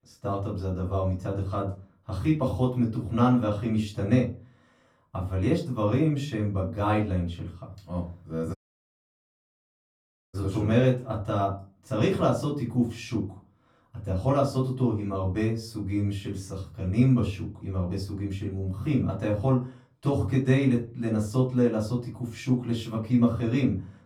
זה הדבר מצד אחד הכי פחות מתוכנן והכי משתנה, אבל יש דברים שהם בגיידליין שלך. או, oh, זה, זה זאת חשוב. זאת אומרת, אתה צריך לעשות תיקוף שוק. אתה יכול לעשות אותו עם הרבה סוגים של שחקנים בשוק, עם הרבה סוגים של מומחים. אתה יכול תוך כדי לנסות ל- לעשות תיקוף שוק לשווקים אחרים.